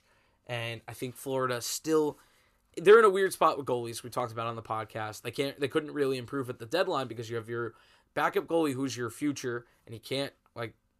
and I think Florida still they're in a weird spot with goalies. We talked about on the podcast. They can't they couldn't really improve at the deadline because you have your backup goalie who's your future, and he can't like